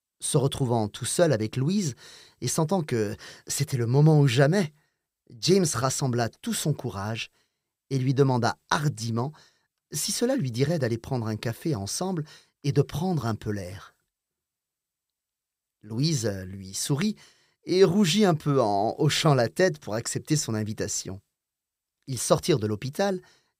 Se retrouvant tout seul avec Louise et sentant que c'était le moment ou jamais, James rassembla tout son courage et lui demanda hardiment si cela lui dirait d'aller prendre un café ensemble et de prendre un peu l'air. Louise lui sourit et rougit un peu en hochant la tête pour accepter son invitation. Ils sortirent de l'hôpital